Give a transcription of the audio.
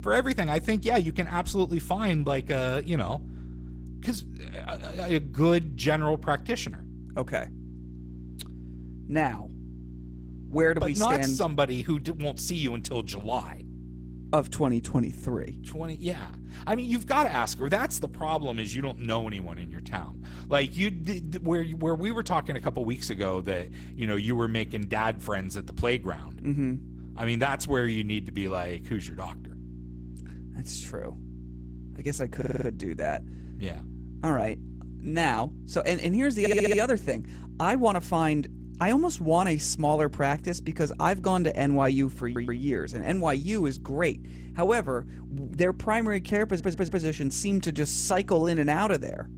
for everything, I think yeah, you can absolutely find like a you know because a, a good general practitioner. Okay. Now, where do but we stand? Not somebody who won't see you until July of 2023 20 yeah i mean you've got to ask her that's the problem is you don't know anyone in your town like you th- th- where you, where we were talking a couple weeks ago that you know you were making dad friends at the playground mm-hmm. i mean that's where you need to be like who's your doctor that's true i guess i could do that yeah all right now so and, and here's the other thing i want to find i almost want a smaller practice because i've gone to nyu for years and nyu is great However, their primary care positions seem to just cycle in and out of there.